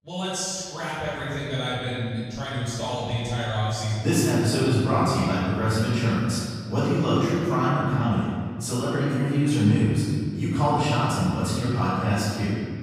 Well, let's scrap everything that I've been trying to install the entire offseason. This episode is brought to you by Progressive Insurance. Whether you love true crime or comedy, celebrity interviews or news, you call the shots on what's in your podcast queue.